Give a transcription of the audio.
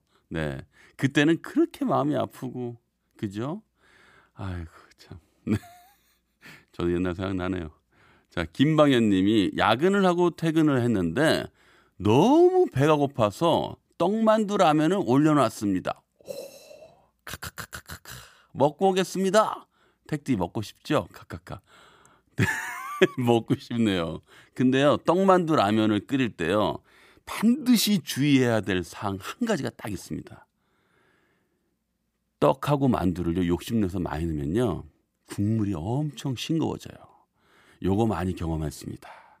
네, 그때는 그렇게 마음이 아프고 그죠? 아, 이고 참. 네, 저도 옛날 생각 나네요. 자, 김방현님이 야근을 하고 퇴근을 했는데 너무 배가 고파서 떡만두 라면을 올려놨습니다. 오. 카카카카카카, 먹고 오겠습니다. 택디 먹고 싶죠? 카카카. 네. 먹고 싶네요. 근데요, 떡만두 라면을 끓일 때요, 반드시 주의해야 될 사항 한 가지가 딱 있습니다. 떡하고 만두를 욕심내서 많이 넣으면요, 국물이 엄청 싱거워져요. 요거 많이 경험했습니다.